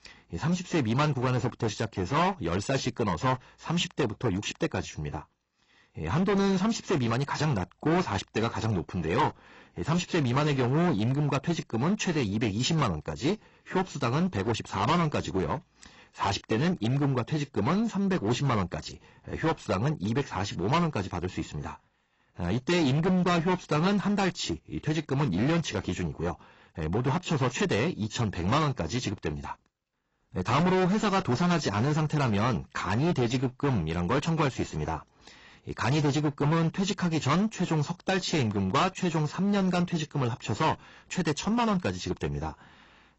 30세 미만 구간에서부터 시작해서 10살씩 끊어서 30대부터 60대까지 줍니다. 한도는 30세 미만이 가장 낮고 40대가 가장 높은데요. 30세 미만의 경우 임금과 퇴직금은 최대 220만원까지, 휴업수당은 154만원까지고요. 40대는 임금과 퇴직금은 350만원까지, 휴업수당은 245만원까지 받을 수 있습니다. 이때 임금과 휴업수당은 한 달치, 퇴직금은 1년치가 기준이고요. 모두 합쳐서 최대 2,100만 원까지 지급됩니다. 다음으로 회사가 도산하지 않은 상태라면 간이 대지급금이란 걸 청구할 수 있습니다. 간이 대지급금은 퇴직하기 전 최종 석달치의 임금과 최종 3년간 퇴직금을 합쳐서 최대 1,000만 원까지 지급됩니다.